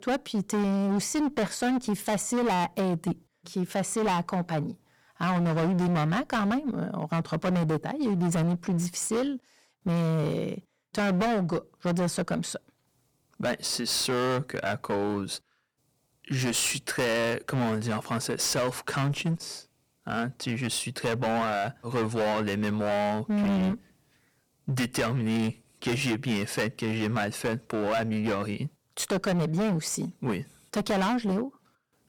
toi puis tu es aussi une personne qui est facile à aider, qui est facile à accompagner. Hein, on aura eu des moments quand même. On ne rentrera pas dans les détails. Il y a eu des années plus difficiles. Mais tu es un bon gars, je vais dire ça comme ça. Bien, c'est sûr que à cause, je suis très, comment on dit en français, self conscience. Hein, je suis très bon à revoir les mémoires mmh. puis déterminer que j'ai bien fait, que j'ai mal fait pour améliorer. Tu te connais bien aussi. Oui. Tu as quel âge, Léo?